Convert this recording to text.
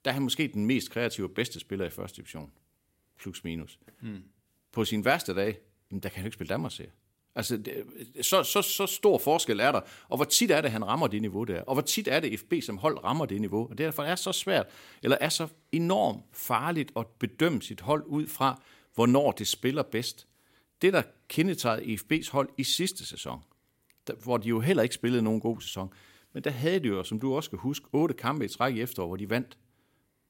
der er han måske den mest kreative og bedste spiller i første division, plus minus. Hmm. På sin værste dag, jamen, der kan han jo ikke spille Danmark, altså det, så, så, så stor forskel er der. Og hvor tit er det, han rammer det niveau der. Og hvor tit er det, at FB som hold rammer det niveau. Og derfor er det så svært, eller er så enormt farligt at bedømme sit hold ud fra, hvornår det spiller bedst. Det, der kendetegnede IFBs hold i sidste sæson, der, hvor de jo heller ikke spillede nogen god sæson, men der havde de jo, som du også skal huske, otte kampe i træk i efterår, hvor de vandt